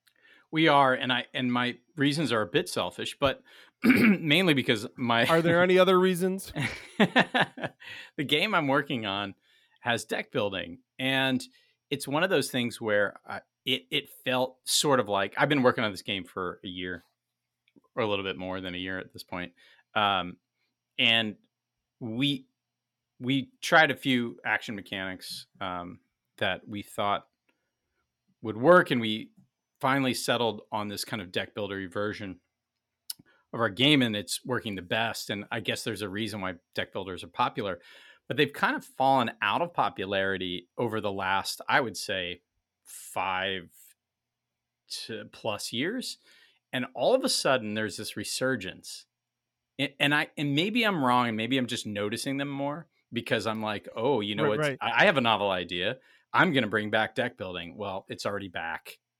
We are, and I and my reasons are a bit selfish, but mainly because my. are there any other reasons? the game I'm working on has deck building, and it's one of those things where I, it it felt sort of like I've been working on this game for a year, or a little bit more than a year at this point, um, and we we tried a few action mechanics um, that we thought would work, and we. Finally settled on this kind of deck builder version of our game and it's working the best. And I guess there's a reason why deck builders are popular, but they've kind of fallen out of popularity over the last, I would say, five to plus years. And all of a sudden, there's this resurgence. And, and I and maybe I'm wrong, maybe I'm just noticing them more because I'm like, oh, you know what? Right, right. I have a novel idea. I'm gonna bring back deck building. Well, it's already back.